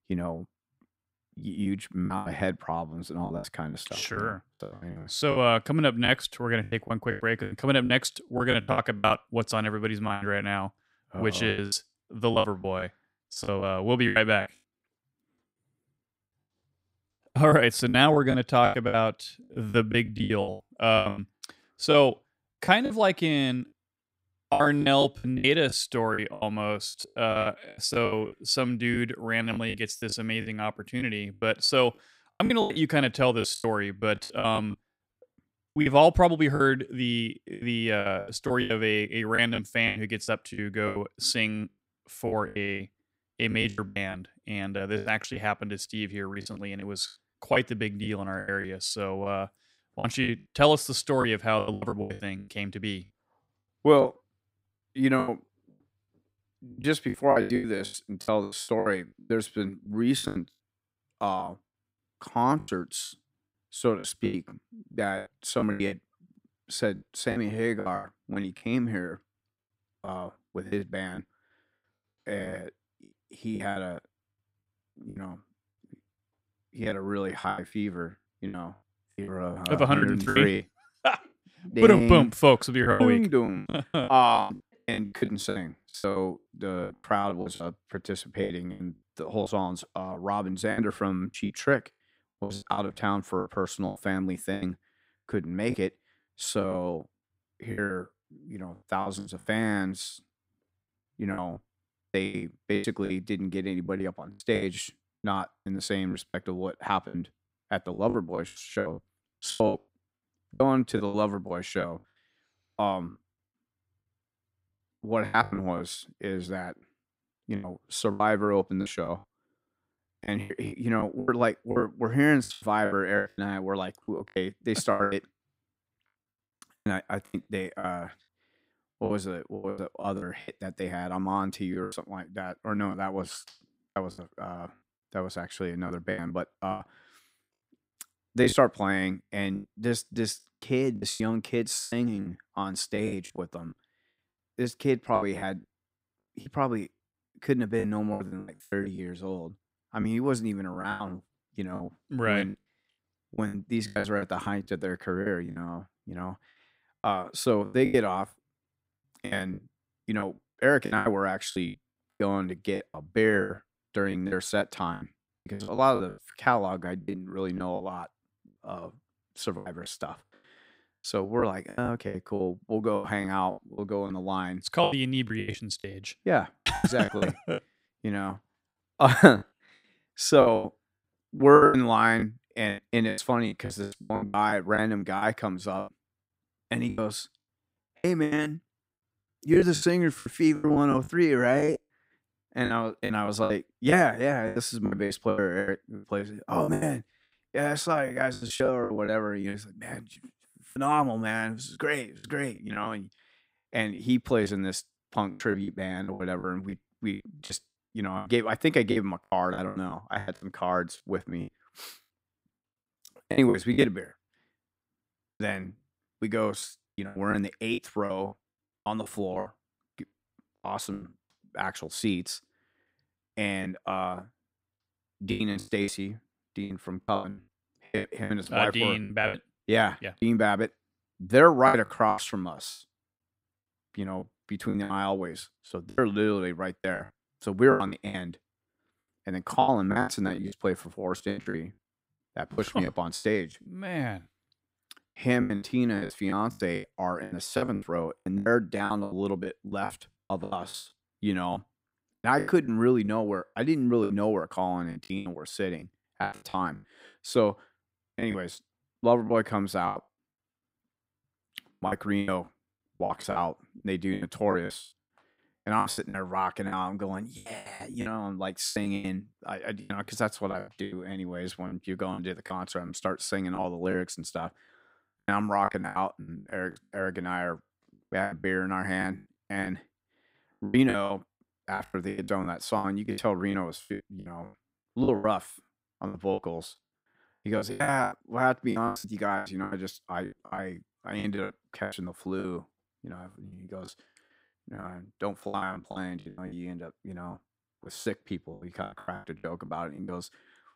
know—huge amount of head problems and all that kind of stuff. Sure. There. So, anyway. So, uh, coming up next, we're gonna take one quick break, and then coming up next, we're gonna talk about what's on everybody's mind right now, Uh-oh. which is the Lover Boy. So uh, we'll be right back. All right. So now we're gonna talk about the big deal. Um so kind of like in Arnell Pineda's story almost uh so some dude randomly gets this amazing opportunity but so I'm going to let you kind of tell this story but um we've all probably heard the the uh story of a a random fan who gets up to go sing for a a major band and uh, this actually happened to Steve here recently and it was quite the big deal in our area so uh why don't you tell us the story of how the loverboy thing came to be well you know just before i do this and tell this story there's been recent uh, concerts so to speak that somebody had said sammy hagar when he came here uh, with his band uh, he had a you know he had a really high fever you know if were, uh, of 103. 103. boom, boom, folks, of be here all Ding week. um, and couldn't sing. So the crowd was uh, participating in the whole songs. Uh, Robin Zander from Cheap Trick was out of town for a personal family thing, couldn't make it. So here, you know, thousands of fans, you know, they basically didn't get anybody up on stage, not in the same respect of what happened at the Lover Boys show. So going to the Lover boys show, um what happened was is that, you know, Survivor opened the show. And here, you know, we're like we're we're hearing Survivor. Eric and I were like, okay, they started and I, I think they uh what was it what was the other hit that they had, I'm on to you or something like that. Or no, that was that was a uh that was actually another band. But uh they start playing, and this this kid, this young kid, singing on stage with them. This kid probably had, he probably couldn't have been no more than like thirty years old. I mean, he wasn't even around, you know, right? When, when these guys were at the height of their career, you know, you know. Uh, so they get off, and you know, Eric and I were actually going to get a bear during their set time because a lot of the catalog I didn't really know a lot. Of uh, survivor stuff. So we're like, oh, okay, cool. We'll go hang out. We'll go in the line. It's called the inebriation stage. Yeah, exactly. you know. Uh, so we're in line, and and it's funny because this one guy, random guy, comes up, and he goes, "Hey, man, you're the singer for Fever One Hundred and Three, right?" And I and I was like, "Yeah, yeah, this is my bass player, Eric." Who plays it. Oh man. Yeah, I saw you guys in the like, show or whatever. You know, it's like, man, phenomenal, man. It was great. It was great, you know. And and he plays in this punk tribute band or whatever. And we we just, you know, I gave I think I gave him a card. I don't know. I had some cards with me. Anyways, we get a beer. Then we go. You know, we're in the eighth row on the floor, awesome actual seats. And uh, Dean and Stacy. Dean from Coven, him and his wife. Uh, Dean were, Babbitt. Yeah, yeah. Dean Babbitt. They're right across from us, you know, between the aisles. So they're literally right there. So we're on the end. And then Colin Matson, that used to play for Forest entry, that pushed me up on stage. Man. Him and Tina, his fiance, are in the seventh row and they're down a little bit left of us, you know. And I couldn't really know where, I didn't really know where Colin and Tina were sitting. At the time, so, anyways, Loverboy comes out. Mike Reno walks out. They do Notorious, and I'm sitting there rocking out. I'm going, yeah, you know, I'm like singing, I, I you know, because that's what I do, anyways. When you go going to the concert, i start singing all the lyrics and stuff, and I'm rocking out. And Eric, Eric and I are we had a beer in our hand, and Reno, after they get done with that song, you could tell Reno was, you know, a little rough on the vocals he goes yeah well i have to be honest with you guys you know i just i i I ended up catching the flu you know he goes don't fly on planes you know you end up you know with sick people he kind of cracked a joke about it and goes